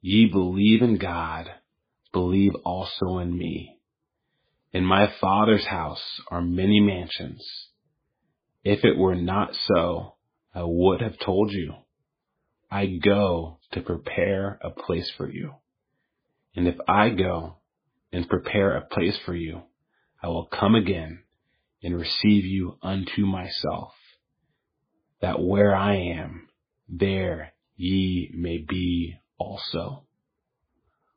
Ye believe in God, believe also in me. In my Father's house are many mansions. If it were not so, I would have told you, I go to prepare a place for you. And if I go and prepare a place for you, I will come again and receive you unto myself. That where I am, there ye may be also.